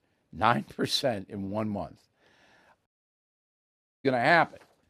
nine percent in one month um, going to happen